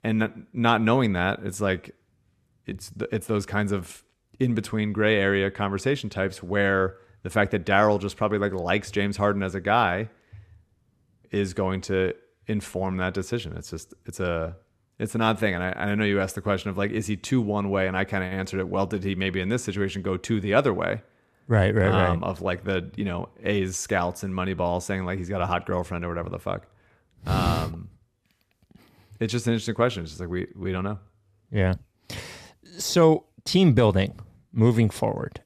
And not knowing that, it's like it's it's those kinds of in-between gray area conversation types where the fact that Daryl just probably like likes James Harden as a guy is going to Inform that decision. It's just it's a it's an odd thing, and I, I know you asked the question of like is he to one way, and I kind of answered it. Well, did he maybe in this situation go to the other way? Right, right, um, right. Of like the you know A's scouts and Moneyball saying like he's got a hot girlfriend or whatever the fuck. um, it's just an interesting question. It's just like we we don't know. Yeah. So team building, moving forward.